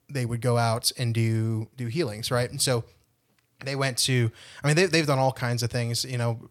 They would go out and do do healings, right? And so, they went to. I mean, they have done all kinds of things, you know. Uh,